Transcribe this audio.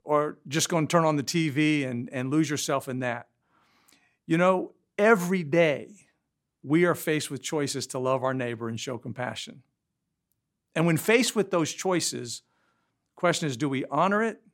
or just going to turn on the TV and, and lose yourself in that. You know, every day we are faced with choices to love our neighbor and show compassion. And when faced with those choices, the question is do we honor it